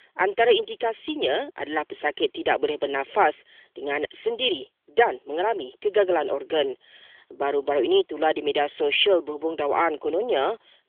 Antara indikasinya adalah pesakit tidak boleh bernafas dengan sendiri dan mengalami kegagalan organ. Baru-baru ini itulah di media sosial berhubung dawaan kononnya,